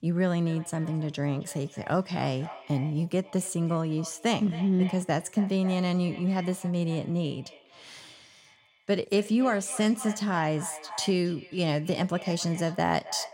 you really need something to drink so you say okay and you get the single use thing mm-hmm. because that's convenient and you you have this immediate need but if you are sensitized to you know the implications of that